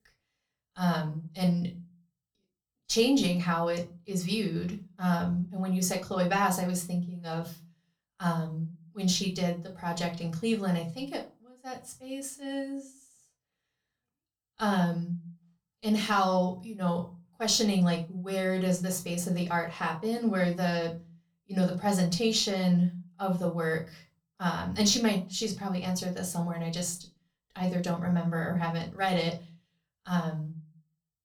Um, and changing how it is viewed. Um, and when you said Chloe Bass, I was thinking of um, when she did the project in Cleveland, I think it was at Spaces. Um, and how, you know, questioning like where does the space of the art happen, where the, you know, the presentation of the work. Um, and she might, she's probably answered this somewhere, and I just either don't remember or haven't read it. Um,